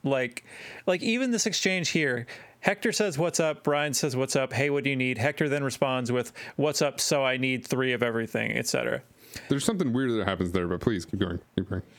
like like even this exchange here hector says what's up brian says what's up hey what do you need hector then responds with what's up so i need three of everything etc there's something weird that happens there but please keep going keep going.